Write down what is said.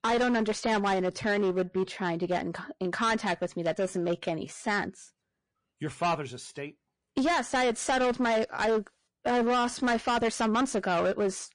I don't understand why an attorney would be trying to get in in contact with me. That doesn't make any sense. Your father's estate. Yes, I had settled my. I I lost my father some months ago. It was,